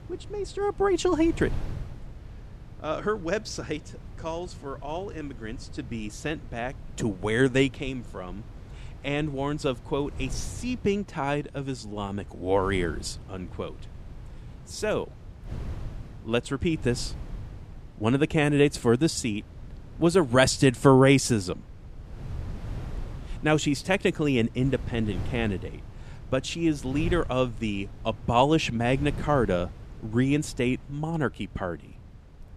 which may stir up racial hatred uh, her website calls for all immigrants to be sent back to where they came from and warns of, quote, a seeping tide of Islamic warriors, unquote. So, let's repeat this. One of the candidates for the seat was arrested for racism. Now, she's technically an independent candidate, but she is leader of the Abolish Magna Carta, Reinstate Monarchy Party.